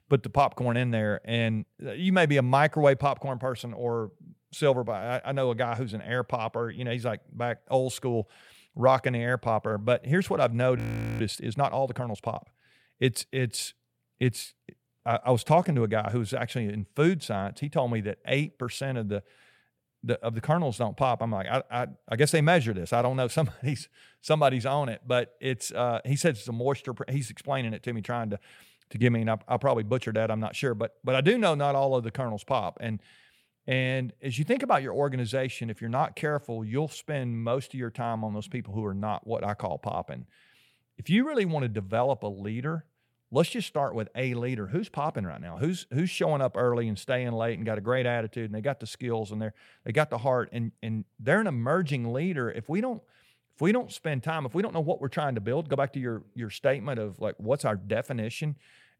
put the popcorn in there, and you may be a microwave popcorn person or silver but I, I know a guy who's an air popper. You know, he's like back old school, rocking the air popper. But here's what I've noticed: is not all the kernels pop. It's it's it's. I, I was talking to a guy who's actually in food science. He told me that eight percent of the the, of the kernels don't pop. I'm like, I, I, I guess they measure this. I don't know. Somebody's, somebody's on it, but it's, uh, he said it's a moisture. Pr- he's explaining it to me, trying to, to give me an, I'll probably butcher that. I'm not sure, but, but I do know not all of the kernels pop. And, and as you think about your organization, if you're not careful, you'll spend most of your time on those people who are not what I call popping. If you really want to develop a leader Let's just start with a leader who's popping right now. Who's who's showing up early and staying late, and got a great attitude, and they got the skills and they they got the heart, and and they're an emerging leader. If we don't if we don't spend time, if we don't know what we're trying to build, go back to your your statement of like what's our definition,